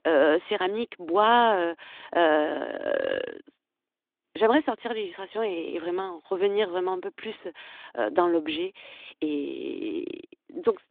céramique, bois. Euh, euh, euh, j'aimerais sortir l'illustration et, et vraiment revenir vraiment un peu plus euh, dans l'objet. Et donc,